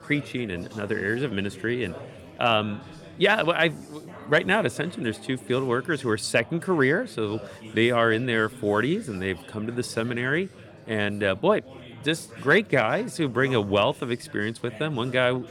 preaching and, and other areas of ministry, and. Um, yeah. I've, right now at Ascension, there's two field workers who are second career. So they are in their 40s and they've come to the seminary. And uh, boy, just great guys who bring a wealth of experience with them. One guy, uh,